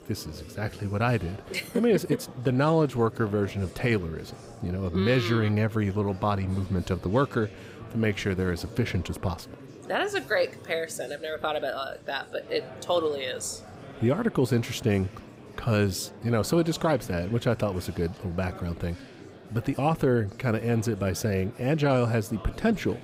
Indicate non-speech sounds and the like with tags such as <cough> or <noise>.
this is exactly what I did. I mean, it's, <laughs> it's the knowledge worker version of Taylorism, you know, of measuring mm. every little body movement of the worker to make sure they're as efficient as possible. That is a great comparison. I've never thought about like that, but it totally is. The article's interesting because, you know, so it describes that, which I thought was a good little background thing. But the author kind of ends it by saying Agile has the potential